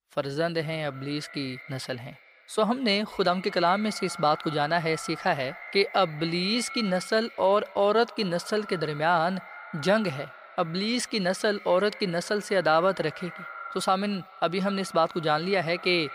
فرزند ہیں ابلیس کی نسل ہیں سو ہم نے خدم کے کلام میں سے اس بات کو جانا ہے سیکھا ہے کہ ابلیس کی نسل اور عورت کی نسل کے درمیان جنگ ہے ابلیس کی نسل عورت کی نسل سے عداوت رکھے گی تو سامن ابھی ہم نے اس بات کو جان لیا ہے